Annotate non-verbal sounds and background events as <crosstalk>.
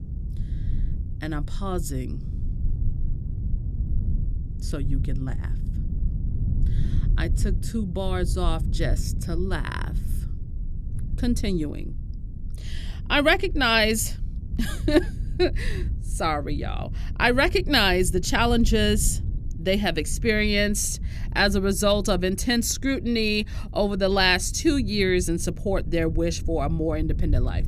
And I'm pausing so you can laugh. I took two bars off just to laugh. Continuing. I recognize, <laughs> sorry, y'all. I recognize the challenges they have experienced as a result of intense scrutiny over the last two years and support their wish for a more independent